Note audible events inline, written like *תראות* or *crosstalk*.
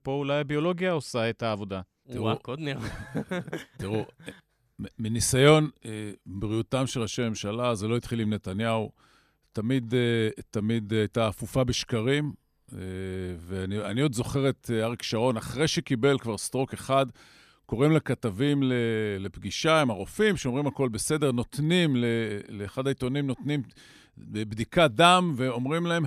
אולי הביולוגיה עושה את העבודה. תראו, הקודנר, *תראות* *תראות* מניסיון בריאותם של ראשי הממשלה, זה לא התחיל עם נתניהו, תמיד הייתה עפופה בשקרים. ואני עוד זוכר את אריק שרון, אחרי שקיבל כבר סטרוק אחד, קוראים לכתבים לפגישה עם הרופאים, שאומרים הכל בסדר, נותנים לאחד העיתונים, נותנים בדיקת דם, ואומרים להם,